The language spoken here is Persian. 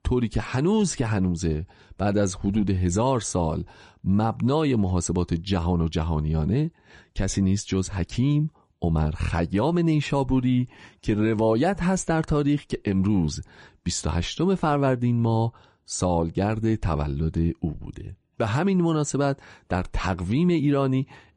طوری که هنوز که هنوزه بعد از حدود هزار سال مبنای محاسبات جهان و جهانیانه کسی نیست جز حکیم عمر خیام نیشابوری که روایت هست در تاریخ که امروز 28 فروردین ما سالگرد تولد او بوده و همین مناسبت در تقویم ایرانی